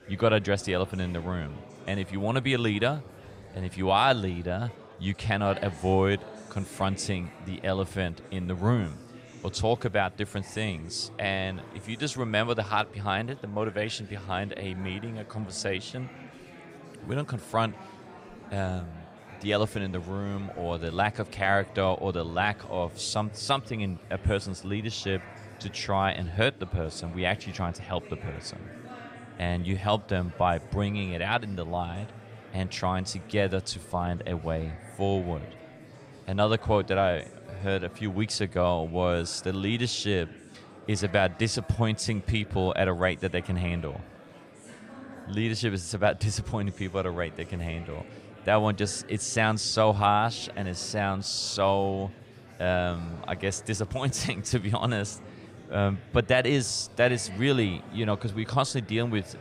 you got to address the elephant in the room. And if you want to be a leader, and if you are a leader, you cannot avoid confronting the elephant in the room. Or talk about different things, and if you just remember the heart behind it, the motivation behind a meeting, a conversation, we don't confront um the elephant in the room or the lack of character or the lack of some something in a person's leadership to try and hurt the person we actually trying to help the person and you help them by bringing it out in the light and trying together to find a way forward another quote that i heard a few weeks ago was the leadership is about disappointing people at a rate that they can handle leadership is about disappointing people at a rate they can handle that one just—it sounds so harsh, and it sounds so, um, I guess, disappointing to be honest. Um, but that is—that is really, you know, because we're constantly dealing with